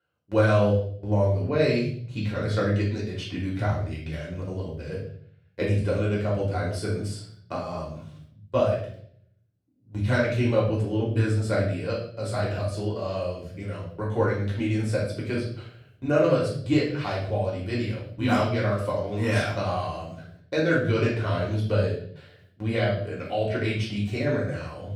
Well, along the way, he kind of started getting the itch to do comedy again a little bit. And he's done it a couple of times since. Um, but we kind of came up with a little business idea, a side hustle of, you know, recording the comedian sets because none of us get high quality video. We no. all get our phones. Yeah. Um, and they're good at times, but we have an ultra HD camera now.